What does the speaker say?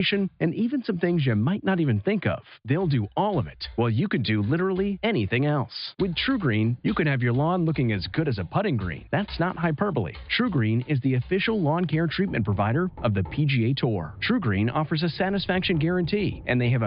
and even some things you might not even think of. They'll do all of it, while well, you can do literally anything else. With True Green, you can have your lawn looking as good as a putting green. That's not hyperbole. True Green is the official lawn care treatment provider of the PGA Tour. True green offers a satisfaction guarantee, and they have